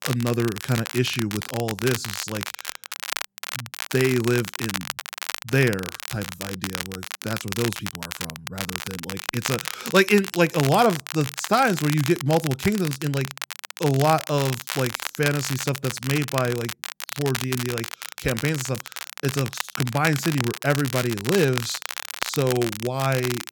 another kind of issue with all this is like they live in their type of idea like that's where those people are from rather than like it's a like in like a lot of the times where you get multiple kingdoms in like a lot of like fantasy stuff that's made by like 4 d&d like campaigns and stuff it's a combined city where everybody lives so why